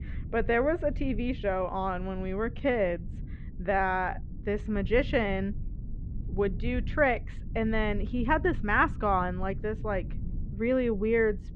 but there was a tv show on when we were kids that this magician would do tricks and then he had this mask on like this like really weird